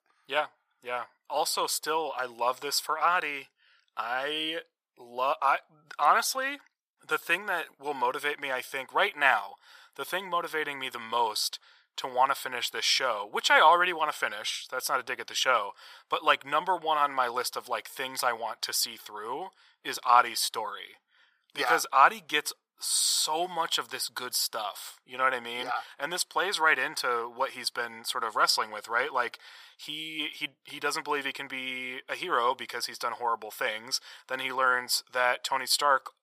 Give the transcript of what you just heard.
Yeah, yeah. Also, still, I love this for Adi. I love. I- Honestly, the thing that will motivate me, I think, right now, the thing motivating me the most. To want to finish this show, which I already want to finish. That's not a dig at the show, but like number one on my list of like things I want to see through is Adi's story. Because yeah. Adi gets so much of this good stuff, you know what I mean? Yeah. And this plays right into what he's been sort of wrestling with, right? Like he he he doesn't believe he can be a hero because he's done horrible things. Then he learns that Tony Stark